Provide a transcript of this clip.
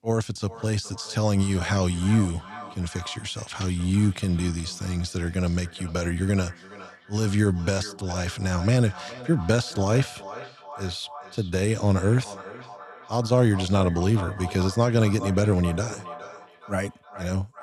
Or if it's a place that's telling you how you can fix yourself, how you can do these things that are going to make you better, you're going to live your best life now. Man, if, if your best life is today on earth, odds are you're just not a believer because it's not going to get any better when you die. Right. You know,